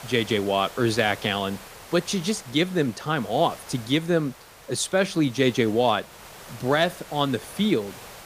JJ Watt or Zach Allen, but to just give them time off, to give them, especially JJ Watt, breath on the field